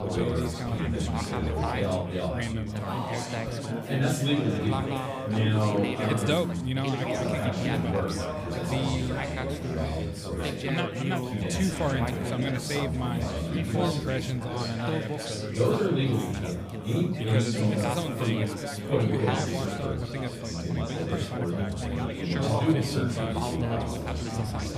abilities, kind of like when you find a significant random NPC person. Uh, it's dope, you know. I I can't complain about it. The I'm not. I'm not. Too far into it, so I'm going to save my full impressions on another episode. Um, because it's its, its own thing, it's, it's if you have Watch Dogs, I think it's like 20, but you can probably find it for like 20 to 15 bucks now. Um,